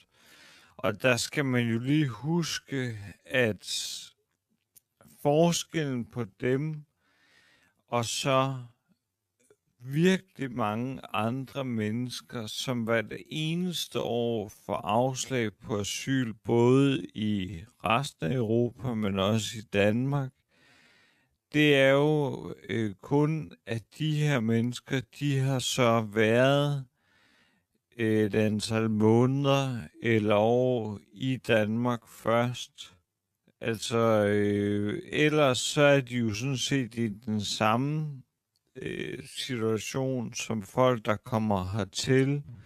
Og der skal man jo lige huske, at forskellen på dem og så virkelig mange andre mennesker, som var det eneste år for afslag på asyl, både i resten af Europa, men også i Danmark, det er jo kun, at de her mennesker, de har så været et antal måneder eller år i Danmark først. Altså, øh, ellers så er de jo sådan set i den samme øh, situation, som folk, der kommer hertil